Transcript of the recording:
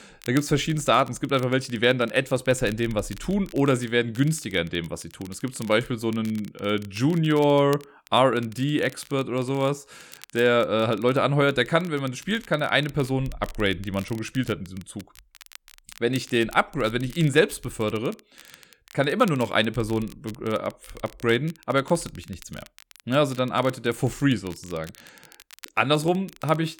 da gibt es verschiedenste Arten. Es gibt einfach welche, die werden dann etwas besser in dem, was sie tun, oder sie werden günstiger in dem, was sie tun. Es gibt zum Beispiel so einen äh, Junior RD-Expert oder sowas, der äh, halt Leute anheuert, der kann, wenn man spielt, kann er eine Person upgraden, die man schon gespielt hat in diesem Zug. Wenn ich den upgrade, also wenn ich ihn selbst befördere, kann er immer nur noch eine Person be- äh, up- upgraden, aber er kostet mich nichts mehr. Ja, also dann arbeitet er for free sozusagen. Andersrum habe ich